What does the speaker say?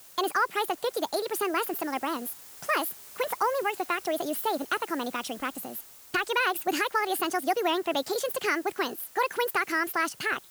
And is all priced at 50 to 80% less than similar brands. Plus, Quince only works with factories that use safe and ethical manufacturing practices pack your bags with high quality essentials you'll be wearing for vacations to come with quince go to quince.com slash pack